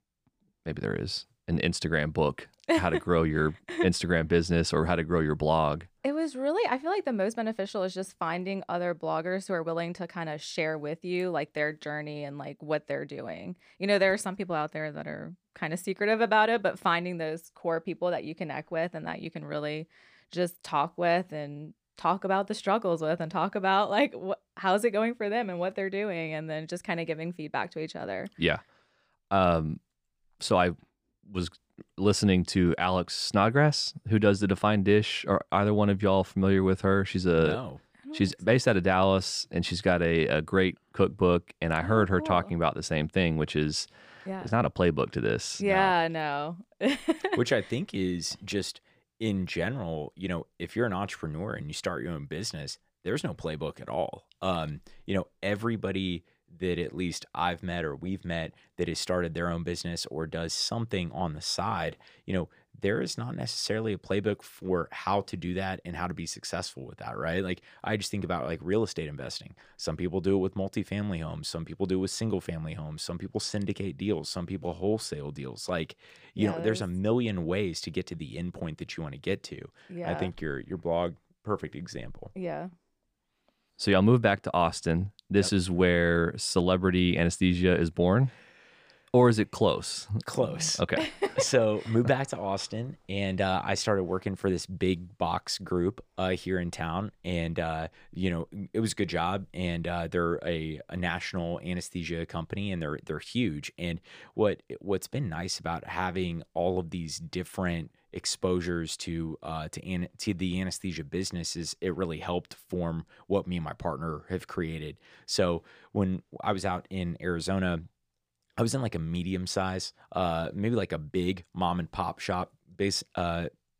maybe there is an Instagram book. how to grow your Instagram business or how to grow your blog. It was really I feel like the most beneficial is just finding other bloggers who are willing to kind of share with you like their journey and like what they're doing. You know, there are some people out there that are kind of secretive about it, but finding those core people that you connect with and that you can really just talk with and talk about the struggles with and talk about like wh- how is it going for them and what they're doing and then just kind of giving feedback to each other. Yeah. Um so I was listening to Alex Snodgrass who does the Defined Dish. or either one of y'all familiar with her? She's a no. she's based out of Dallas and she's got a, a great cookbook. And I heard her cool. talking about the same thing, which is yeah. it's not a playbook to this. Yeah, no. no. which I think is just in general, you know, if you're an entrepreneur and you start your own business, there's no playbook at all. Um, you know, everybody that at least i've met or we've met that has started their own business or does something on the side you know there is not necessarily a playbook for how to do that and how to be successful with that right like i just think about like real estate investing some people do it with multifamily homes some people do it with single family homes some people syndicate deals some people wholesale deals like you yes. know there's a million ways to get to the end point that you want to get to yeah. i think your your blog perfect example yeah so you'll yeah, move back to austin this yep. is where celebrity anesthesia is born. Or is it close? Close. okay. So moved back to Austin, and uh, I started working for this big box group uh, here in town, and uh, you know it was a good job. And uh, they're a, a national anesthesia company, and they're they're huge. And what what's been nice about having all of these different exposures to uh, to an- to the anesthesia business is it really helped form what me and my partner have created. So when I was out in Arizona. I was in like a medium size, uh, maybe like a big mom and pop shop based